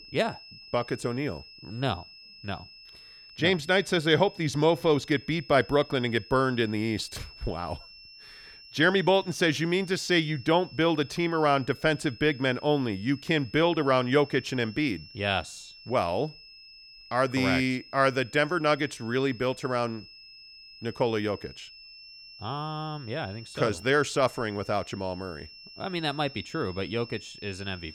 yeah, buckets. O'Neal. No, no. James no. Knight says they hope these mofo's get beat by Brooklyn and get burned in the East. Wow. Jeremy Bolton says you mean to say you don't build a team around defensive big men only? You can build around Jokic and Embiid. Yes. Well, are the Correct. are the Denver Nuggets really built around Nikola Jokic? Um, yeah, I think so. Because they're suffering without Jamal Murray. I mean that might be true, but Jokic is an